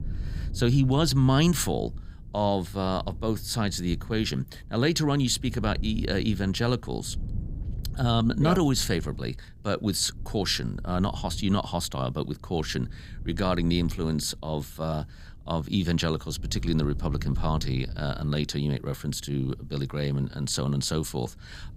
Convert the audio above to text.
So he was mindful. Of, uh, of both sides of the equation. Now later on, you speak about e- uh, evangelicals, um, not yeah. always favourably, but with caution. Uh, not hostile, not hostile, but with caution regarding the influence of uh, of evangelicals, particularly in the Republican Party. Uh, and later, you make reference to Billy Graham and, and so on and so forth.